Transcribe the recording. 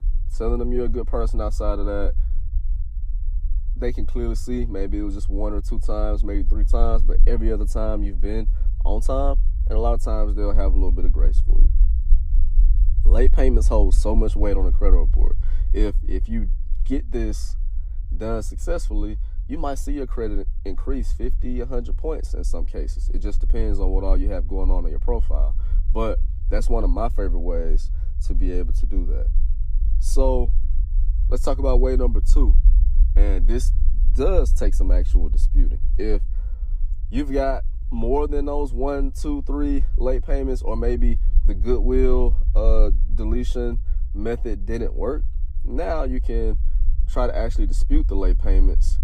telling them you're a good person outside of that. They can clearly see maybe it was just one or two times, maybe three times, but every other time you've been on time, and a lot of times they'll have a little bit of grace for you. Late payments hold so much weight on a credit report. If if you get this done successfully, you might see your credit increase 50, 100 points in some cases. It just depends on what all you have going on in your profile. But that's one of my favorite ways to be able to do that. So let's talk about way number two and this does take some actual disputing if you've got more than those one two three late payments or maybe the goodwill uh deletion method didn't work now you can try to actually dispute the late payments